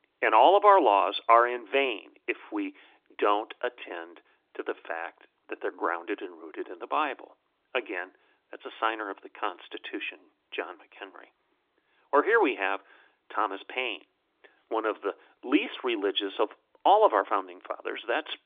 And all of our laws are in vain if we don't attend to the fact that they're grounded and rooted in the Bible. Again, that's a signer of the Constitution, John McHenry. Or here we have Thomas Paine, one of the least religious of all of our founding fathers. That's